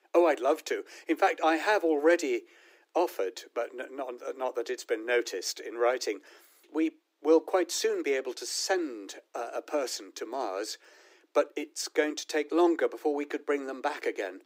Oh, I'd love to. In fact, I have already offered, but not, not that it's been noticed. In writing, we we'll quite soon be able to send uh, a person to mars, but it's going to take longer before we could bring them back again.